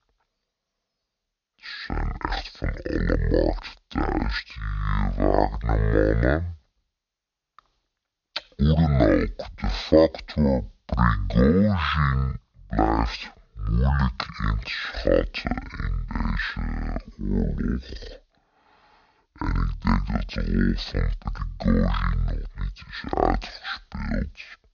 Ze zijn echt van alle markten thuis, die Wagner-mannen. Hoe dan ook, de factor Prigozhin blijft moeilijk in te schatten in deze oorlog. En ik denk dat de rol van Prigozhin nog niet is uitgespeeld.